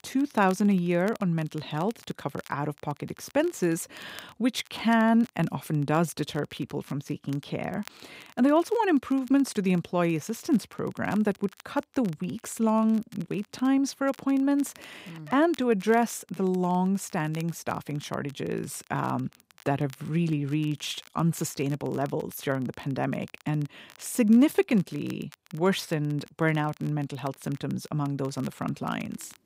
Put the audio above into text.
$2,000 a year on mental health to cover out of pocket expenses, which can and often does deter people from seeking care. And they also want improvements to the employee assistance program that would cut the weeks long wait times for appointments mm. and to address the long standing. Staffing shortages um, that have really reached unsustainable levels during the pandemic and significantly worsened burnout and mental health symptoms among those on the front lines.